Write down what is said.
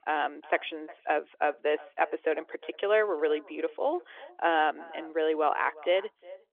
um, sections of of this episode in particular were really beautiful um, and really well acted.